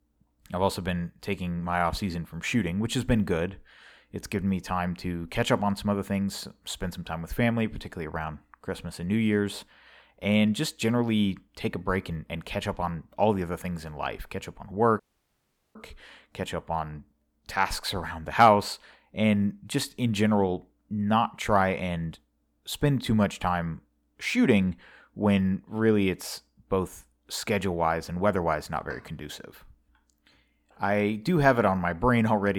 I've also been taking my off season from shooting, which has been good. It's given me time to catch up on some other things, spend some time with family, particularly around Christmas and New Year's. And just generally take a break and, and catch up on all the other things in life. Catch up on work, catch up on tasks around the house, and just in general, not try and spend too much time shooting when really it's both schedule wise and weather wise not very conducive. I do have it on my brain